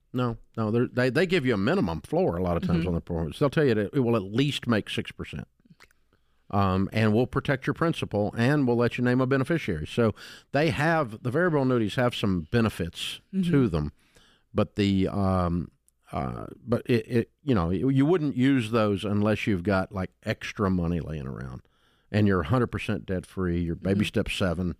no no they, they give you a minimum floor a lot of times mm-hmm. on the performance they'll tell you that it will at least make six percent um, and we'll protect your principal, and we'll let you name a beneficiary. So they have the variable annuities have some benefits mm-hmm. to them, but the um, uh, but it, it you know you wouldn't use those unless you've got like extra money laying around, and you're 100% debt free. Your baby mm-hmm. step seven,